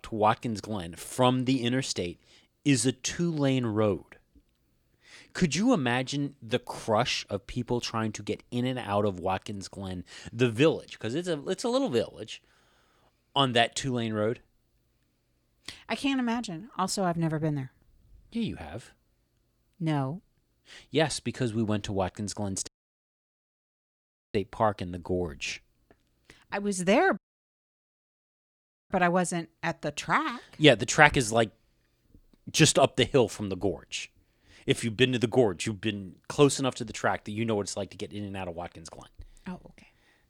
to Watkins Glen from the interstate is a two lane road. Could you imagine the crush of people trying to get in and out of Watkins Glen the village because it's a it's a little village on that two lane road I can't imagine also I've never been there Yeah you have No Yes because we went to Watkins Glen State Park in the gorge I was there but I wasn't at the track Yeah the track is like just up the hill from the gorge if you've been to the gorge, you've been close enough to the track that you know what it's like to get in and out of Watkins Glen. Oh, okay.